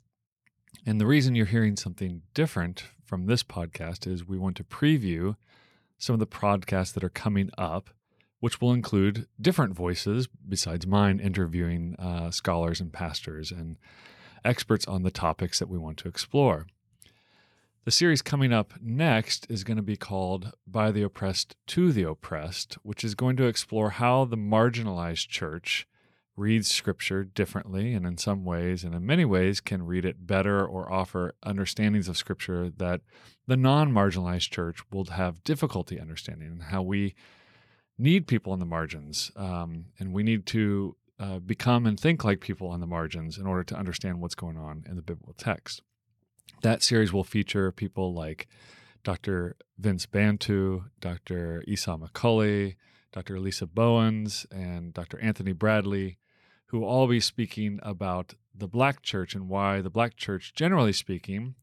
And the reason you're hearing something different from this podcast is we want to preview some of the podcasts that are coming up, which will include different voices besides mine interviewing uh, scholars and pastors and experts on the topics that we want to explore. The series coming up next is going to be called By the Oppressed to the Oppressed, which is going to explore how the marginalized church reads scripture differently and in some ways and in many ways can read it better or offer understandings of scripture that the non-marginalized church will have difficulty understanding and how we need people on the margins um, and we need to uh, become and think like people on the margins in order to understand what's going on in the biblical text. That series will feature people like Dr. Vince Bantu, Dr. Esau McCulley, Dr. Lisa Bowens, and Dr. Anthony Bradley, who will all be speaking about the black church and why the black church, generally speaking,